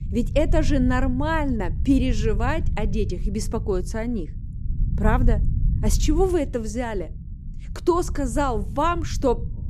Ведь это же нормально переживать о детях и беспокоиться о них. Правда? А с чего вы это взяли? Кто сказал вам, что